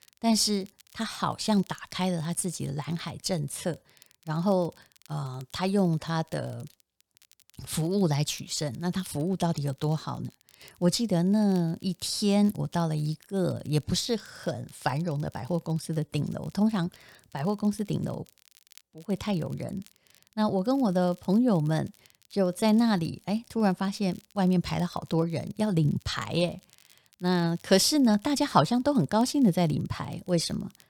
但是他好像打开了他自己的蓝海政策，然后呃，他用他的。服务来取胜，那他服务到底有多好呢？我记得那一天，我到了一个也不是很繁荣的百货公司的顶楼，通常百货公司顶楼不会太有人。那我跟我的朋友们就在那里，诶、欸，突然发现外面排了好多人要领牌、欸，诶。那可是呢，大家好像都很高兴的在领牌，为什